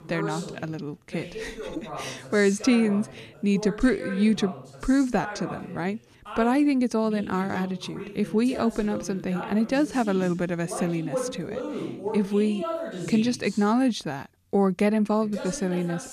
they're not a little kid. Whereas teens need to prove you to prove that to them, right? But I think it's all in our attitude. If we open up something and it does have a little bit of a silliness to it. If we can just acknowledge that or get involved with the silliness